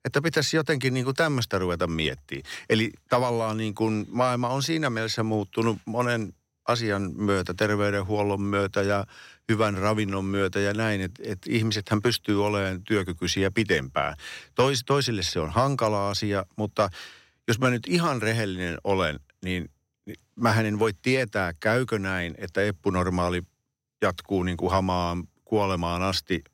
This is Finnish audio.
Että pitäisi jotenkin niin kuin tämmöistä ruveta miettimään. Eli tavallaan niin maailma on siinä mielessä muuttunut monen asian myötä, terveydenhuollon myötä ja hyvän ravinnon myötä ja näin, että et ihmisethän pystyy olemaan työkykyisiä pitempään. Tois, toisille se on hankala asia, mutta... Jos mä nyt ihan rehellinen olen, niin mä en voi tietää, käykö näin, että eppunormaali jatkuu niin kuin hamaan kuolemaan asti.